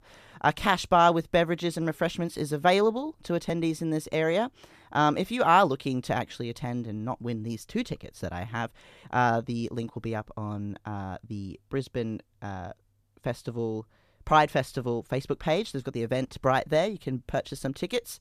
A cash bar with beverages and refreshments is available to attendees in this area. Um, if you are looking to actually attend and not win these two tickets that I have, uh, the link will be up on uh, the Brisbane uh, Festival Pride Festival Facebook page. There's got the event bright there. You can purchase some tickets.